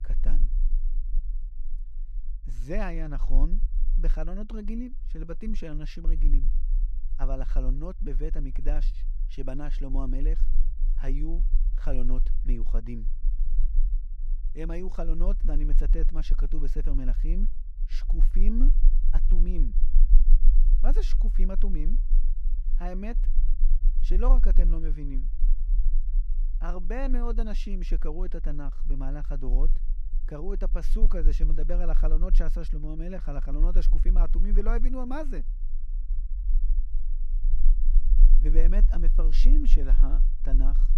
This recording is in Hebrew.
קטן. זה היה נכון בחלונות רגילים, של בתים של אנשים רגילים, אבל החלונות בבית המקדש שבנה שלמה המלך היו חלונות מיוחדים. הם היו חלונות, ואני מצטט מה שכתוב בספר מלכים, שקופים אטומים. מה זה שקופים אטומים? האמת, שלא רק אתם לא מבינים. הרבה מאוד אנשים שקראו את התנ״ך במהלך הדורות, קראו את הפסוק הזה שמדבר על החלונות שעשה שלמה המלך, על החלונות השקופים האטומים, ולא הבינו על מה זה. ובאמת, המפרשים של התנ״ך